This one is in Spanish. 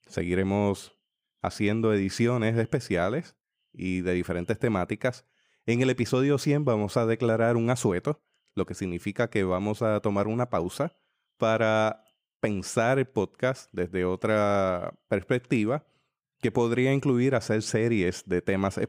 Seguiremos haciendo ediciones especiales y de diferentes temáticas. En el episodio 100 vamos a declarar un asueto, lo que significa que vamos a tomar una pausa para pensar el podcast desde otra perspectiva que podría incluir hacer series de temas